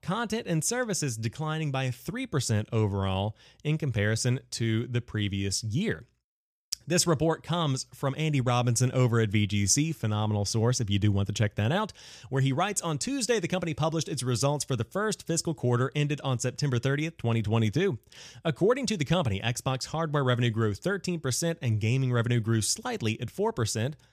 content and services declining by 3% overall in comparison to the previous year. This report comes from Andy Robinson over at VGC, phenomenal source if you do want to check that out, where he writes On Tuesday, the company published its results for the first fiscal quarter ended on September 30th, 2022. According to the company, Xbox hardware revenue grew 13% and gaming revenue grew slightly at 4%.